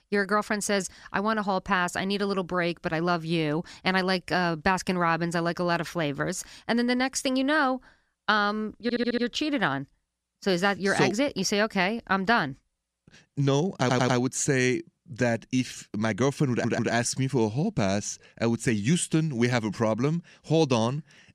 Your girlfriend says, "I want a whole pass. I need a little break, but I love you, and I like uh, Baskin Robbins. I like a lot of flavors." And then the next thing you know, um, you're cheated on. So is that your exit? You say, "Okay, I'm done." No, I would say that if my girlfriend would ask me for a whole pass, I would say, "Houston, we have a problem. Hold on."